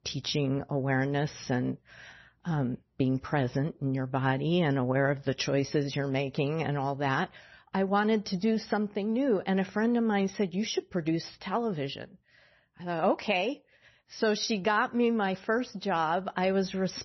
teaching awareness and um, being present in your body and aware of the choices you're making and all that. I wanted to do something new. And a friend of mine said, You should produce television. I thought, OK. So she got me my first job. I was